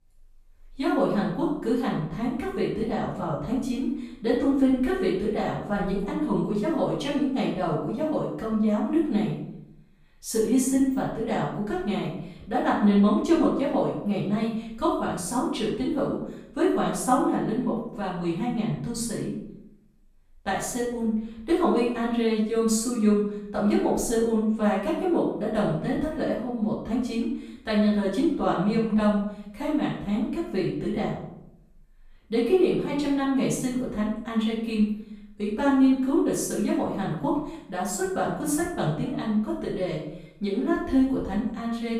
Giáo hội Hàn Quốc cử hành tháng các vị tử đạo vào tháng 9 để tôn vinh các vị tử đạo và những anh hùng của giáo hội trong những ngày đầu của giáo hội công giáo nước này. Sự hy sinh và tử đạo của các ngài đã đặt nền móng cho một giáo hội ngày nay có khoảng 6 triệu tín hữu với khoảng 6.000 linh mục và 12.000 tu sĩ. Tại Seoul, Đức Hồng y Andre Yom Su-jung, Tổng giám mục Seoul và các giám mục đã đồng tế thánh lễ hôm 1 tháng 9 tại nhà thờ chính tòa Myeongdong, khai mạc tháng các vị tử đạo. Để kỷ niệm 200 năm ngày sinh của thánh Andre Kim, Ủy ban nghiên cứu lịch sử Giáo hội Hàn Quốc đã xuất bản cuốn sách bằng tiếng Anh có tựa đề Những lá thư của thánh Andre